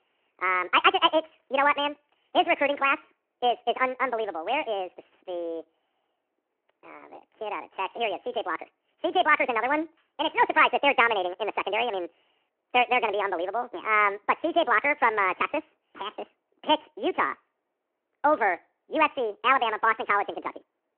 Um, I, I, just, I it's you know what, man? His recruiting class. Is is un, unbelievable? Where is the the, uh, the kid out of Texas? Here he is, CJ Blocker. CJ Blocker is another one, and it's no surprise that they're dominating in the secondary. I mean, they're they're going to be unbelievable. Yeah. Um, but CJ Blocker from uh, Texas, Texas picked Utah over USC, Alabama, Boston College, and Kentucky.